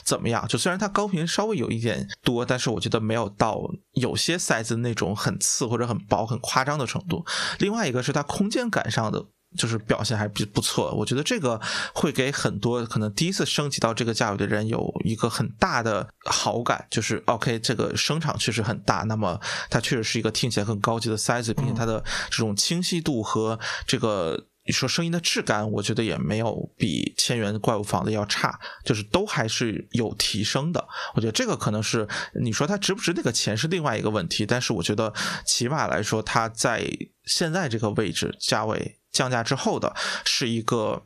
怎么样，就虽然它高频稍微有一点多，但是我觉得没有到有些塞子那种很刺或者很薄很夸张的程度。另外一个是它空间感上的，就是表现还是不错。我觉得这个会给很多可能第一次升级到这个价位的人有一个很大的好感，就是 OK，这个声场确实很大，那么它确实是一个听起来很高级的塞子，并且它的这种清晰度和这个。你说声音的质感，我觉得也没有比千元怪物房的要差，就是都还是有提升的。我觉得这个可能是你说它值不值那个钱是另外一个问题，但是我觉得起码来说，它在现在这个位置价位降价之后的，是一个